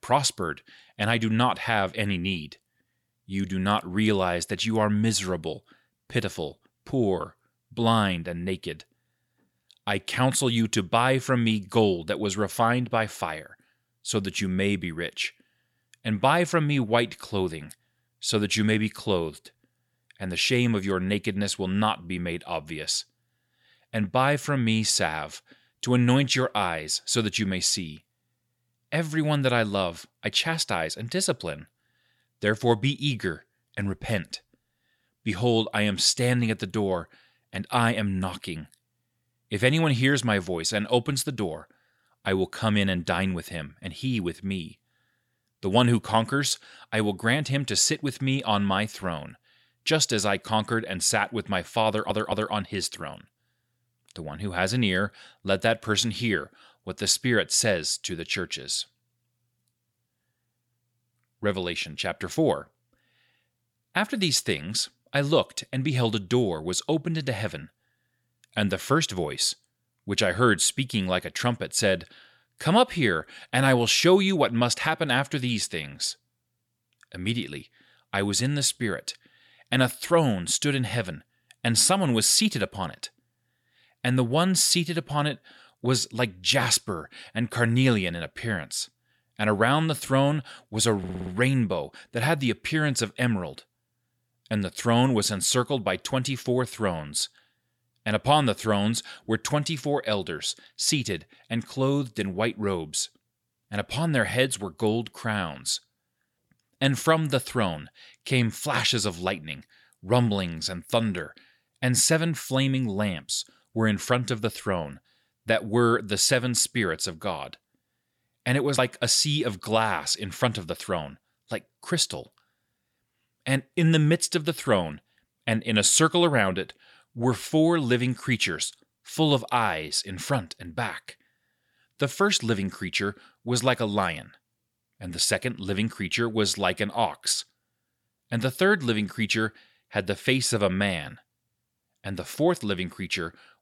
prospered, and I do not have any need. You do not realize that you are miserable, pitiful, poor, blind, and naked. I counsel you to buy from me gold that was refined by fire, so that you may be rich. And buy from me white clothing, so that you may be clothed, and the shame of your nakedness will not be made obvious. And buy from me salve, to anoint your eyes, so that you may see. Everyone that I love, I chastise and discipline. Therefore be eager, and repent. Behold, I am standing at the door, and I am knocking. If anyone hears my voice and opens the door, I will come in and dine with him, and he with me. The one who conquers, I will grant him to sit with me on my throne, just as I conquered and sat with my Father on his throne. The one who has an ear, let that person hear what the Spirit says to the churches. Revelation chapter 4 After these things, I looked and beheld a door was opened into heaven, and the first voice, which I heard speaking like a trumpet said, Come up here, and I will show you what must happen after these things. Immediately I was in the spirit, and a throne stood in heaven, and someone was seated upon it. And the one seated upon it was like jasper and carnelian in appearance, and around the throne was a rainbow that had the appearance of emerald. And the throne was encircled by twenty four thrones. And upon the thrones were twenty four elders, seated and clothed in white robes, and upon their heads were gold crowns. And from the throne came flashes of lightning, rumblings, and thunder, and seven flaming lamps were in front of the throne, that were the seven spirits of God. And it was like a sea of glass in front of the throne, like crystal. And in the midst of the throne, and in a circle around it, were four living creatures full of eyes in front and back. The first living creature was like a lion, and the second living creature was like an ox, and the third living creature had the face of a man, and the fourth living creature